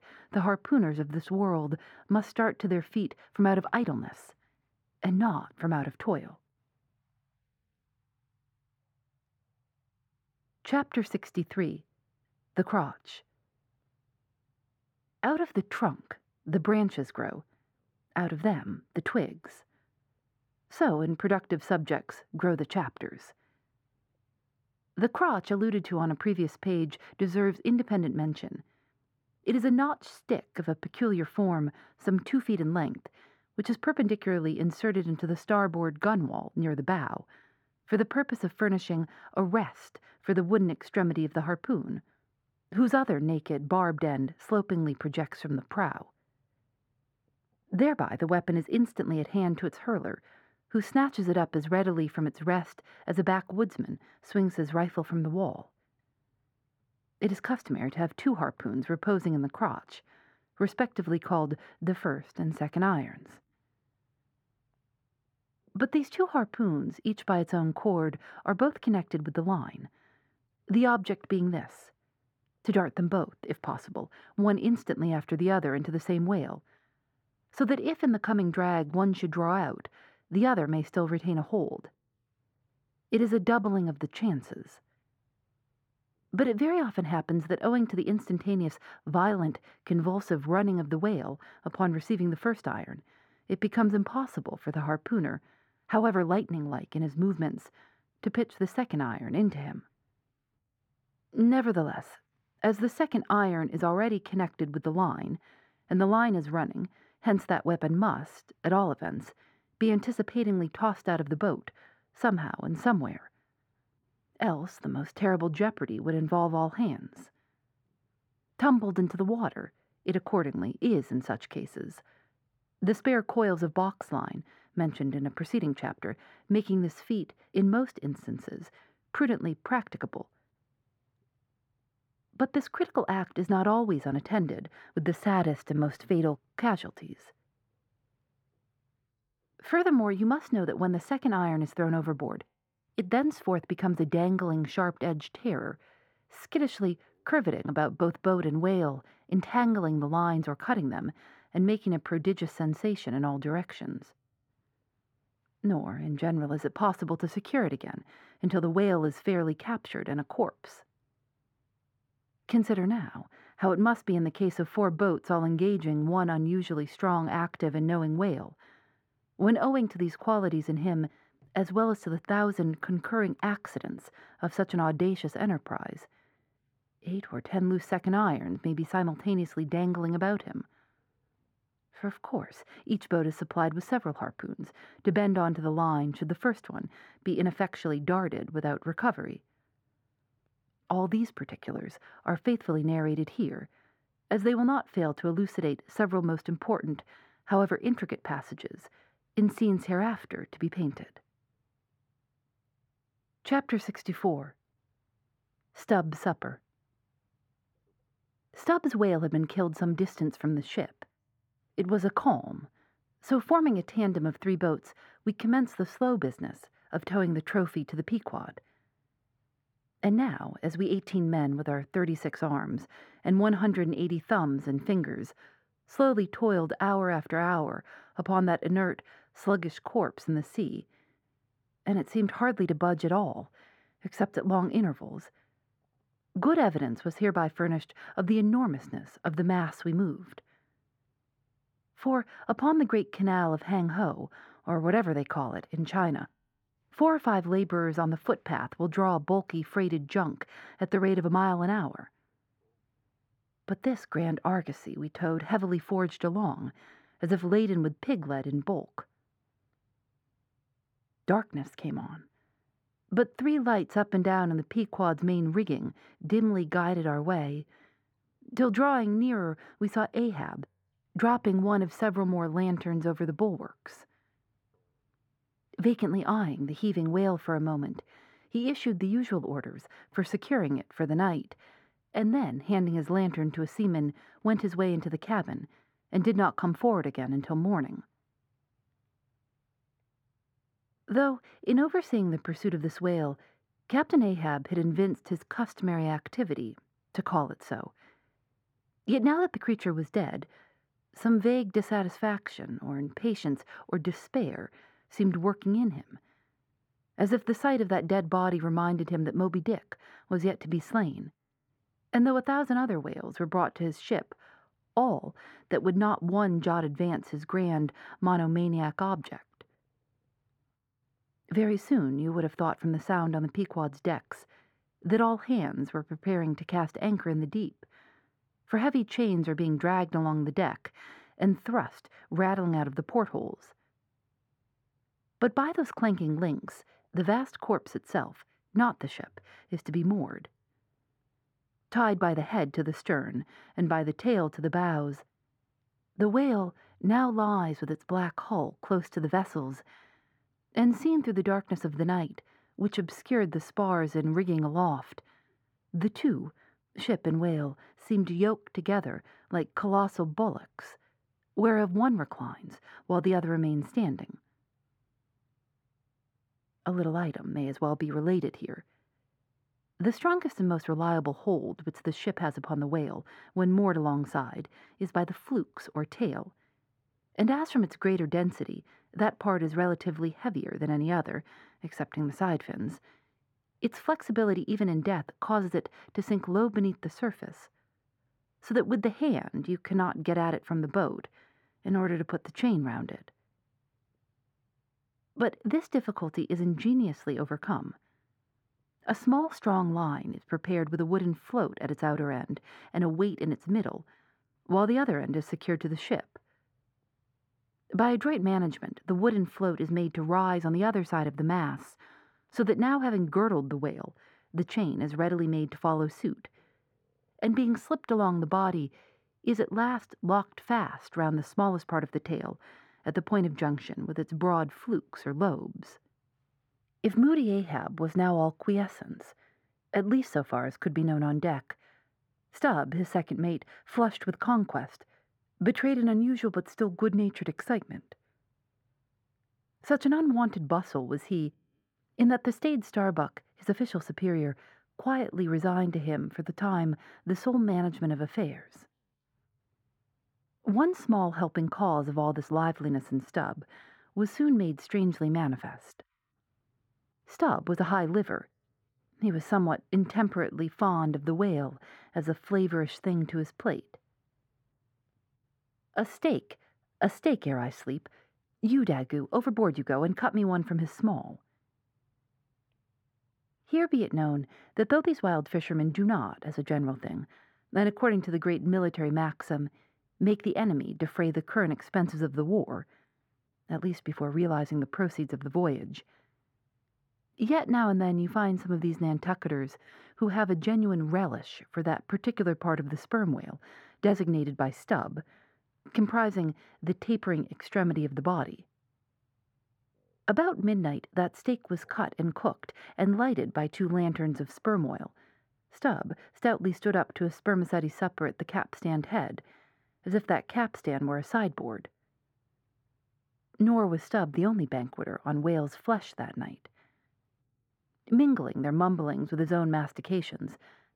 the harpooners of this world must start to their feet from out of idleness and not from out of toil. Chapter Sixty Three The Crotch Out of the trunk the branches grow, out of them the twigs. So, in productive subjects, grow the chapters. The crotch alluded to on a previous page deserves independent mention. It is a notched stick of a peculiar form, some two feet in length, which is perpendicularly inserted into the starboard gunwale near the bow, for the purpose of furnishing a rest for the wooden extremity of the harpoon, whose other naked, barbed end slopingly projects from the prow. Thereby the weapon is instantly at hand to its hurler. Who snatches it up as readily from its rest as a backwoodsman swings his rifle from the wall? It is customary to have two harpoons reposing in the crotch, respectively called the first and second irons. But these two harpoons, each by its own cord, are both connected with the line, the object being this to dart them both, if possible, one instantly after the other into the same whale, so that if in the coming drag one should draw out, The other may still retain a hold. It is a doubling of the chances. But it very often happens that, owing to the instantaneous violent convulsive running of the whale upon receiving the first iron, it becomes impossible for the harpooner, however lightning like in his movements, to pitch the second iron into him. Nevertheless, as the second iron is already connected with the line, and the line is running, hence that weapon must, at all events, be anticipatingly tossed out of the boat, somehow and somewhere. Else the most terrible jeopardy would involve all hands. Tumbled into the water, it accordingly is in such cases, the spare coils of box line mentioned in a preceding chapter making this feat, in most instances, prudently practicable. But this critical act is not always unattended with the saddest and most fatal casualties. Furthermore, you must know that when the second iron is thrown overboard, it thenceforth becomes a dangling, sharp-edged terror, skittishly curveting about both boat and whale, entangling the lines or cutting them, and making a prodigious sensation in all directions. Nor, in general, is it possible to secure it again until the whale is fairly captured and a corpse. Consider now how it must be in the case of four boats all engaging one unusually strong, active, and knowing whale. When owing to these qualities in him, as well as to the thousand concurring accidents of such an audacious enterprise, eight or ten loose second irons may be simultaneously dangling about him. For, of course, each boat is supplied with several harpoons to bend on to the line should the first one be ineffectually darted without recovery. All these particulars are faithfully narrated here, as they will not fail to elucidate several most important, however intricate, passages. In scenes hereafter to be painted. Chapter 64 Stubb's Supper. Stubb's whale had been killed some distance from the ship. It was a calm, so, forming a tandem of three boats, we commenced the slow business of towing the trophy to the Pequod. And now, as we eighteen men with our thirty six arms and one hundred and eighty thumbs and fingers, Slowly toiled hour after hour upon that inert, sluggish corpse in the sea, and it seemed hardly to budge at all, except at long intervals. Good evidence was hereby furnished of the enormousness of the mass we moved. For, upon the great canal of Hang Ho, or whatever they call it, in China, four or five laborers on the footpath will draw a bulky freighted junk at the rate of a mile an hour. But this grand argosy we towed heavily forged along as if laden with pig lead in bulk, darkness came on, but three lights up and down on the pequod's main rigging dimly guided our way till drawing nearer we saw Ahab dropping one of several more lanterns over the bulwarks, vacantly eyeing the heaving whale for a moment, he issued the usual orders for securing it for the night. And then, handing his lantern to a seaman, went his way into the cabin, and did not come forward again until morning. Though, in overseeing the pursuit of this whale, Captain Ahab had evinced his customary activity to call it so, yet now that the creature was dead, some vague dissatisfaction, or impatience, or despair seemed working in him, as if the sight of that dead body reminded him that Moby Dick was yet to be slain. And though a thousand other whales were brought to his ship, all that would not one jot advance his grand, monomaniac object. Very soon you would have thought from the sound on the Pequod's decks that all hands were preparing to cast anchor in the deep, for heavy chains are being dragged along the deck and thrust rattling out of the portholes. But by those clanking links, the vast corpse itself, not the ship, is to be moored. Tied by the head to the stern, and by the tail to the bows. The whale now lies with its black hull close to the vessels, and seen through the darkness of the night, which obscured the spars and rigging aloft, the two, ship and whale, seemed yoked together like colossal bullocks, whereof one reclines, while the other remains standing. A little item may as well be related here. The strongest and most reliable hold which the ship has upon the whale, when moored alongside, is by the flukes, or tail, and as from its greater density that part is relatively heavier than any other, excepting the side fins, its flexibility even in death causes it to sink low beneath the surface, so that with the hand you cannot get at it from the boat in order to put the chain round it. But this difficulty is ingeniously overcome. A small strong line is prepared with a wooden float at its outer end and a weight in its middle, while the other end is secured to the ship. By adroit management, the wooden float is made to rise on the other side of the mass, so that now having girdled the whale, the chain is readily made to follow suit, and being slipped along the body, is at last locked fast round the smallest part of the tail at the point of junction with its broad flukes or lobes. If moody Ahab was now all quiescence, at least so far as could be known on deck, Stubb, his second mate, flushed with conquest, betrayed an unusual but still good natured excitement. Such an unwonted bustle was he, in that the staid Starbuck, his official superior, quietly resigned to him, for the time, the sole management of affairs. One small helping cause of all this liveliness in Stubb was soon made strangely manifest. Stubb was a high liver. He was somewhat intemperately fond of the whale as a flavorish thing to his plate. A steak, a steak, ere I sleep. You, Dagoo, overboard you go, and cut me one from his small. Here be it known that though these wild fishermen do not, as a general thing, and according to the great military maxim, make the enemy defray the current expenses of the war, at least before realizing the proceeds of the voyage yet now and then you find some of these nantucketers who have a genuine relish for that particular part of the sperm whale designated by stub, comprising the tapering extremity of the body. about midnight that steak was cut and cooked and lighted by two lanterns of sperm oil stubb stoutly stood up to a spermaceti supper at the capstan head as if that capstan were a sideboard nor was stubb the only banqueter on whale's flesh that night. Mingling their mumblings with his own mastications,